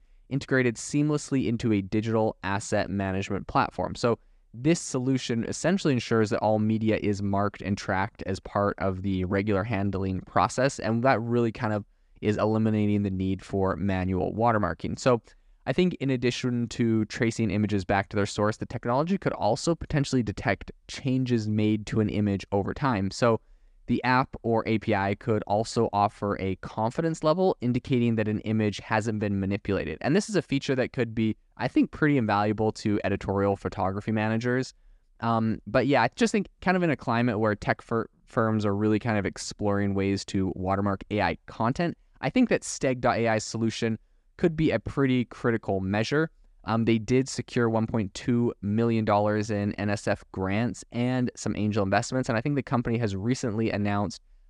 integrated seamlessly into a digital asset management platform. So this solution essentially ensures that all media is marked and tracked as part of the regular handling process and that really kind of is eliminating the need for manual watermarking. So, I think in addition to tracing images back to their source, the technology could also potentially detect changes made to an image over time. So, the app or API could also offer a confidence level indicating that an image hasn't been manipulated. And this is a feature that could be, I think, pretty invaluable to editorial photography managers. Um, but yeah, I just think, kind of in a climate where tech fir- firms are really kind of exploring ways to watermark AI content, I think that steg.ai solution could be a pretty critical measure. Um, they did secure $1.2 million in NSF grants and some angel investments. And I think the company has recently announced